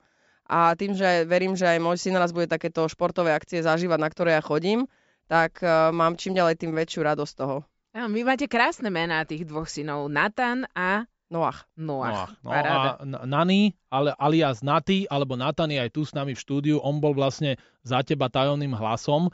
A tým, že verím, že aj môj syn raz bude takéto športové akcie zažívať, na ktoré ja chodím, tak mám čím ďalej tým väčšiu radosť toho. No, vy máte krásne mená tých dvoch synov, Natan a Noach. Noach. Noach. No a n- Nani, alias Natý, alebo Natan je aj tu s nami v štúdiu, on bol vlastne za teba tajným hlasom.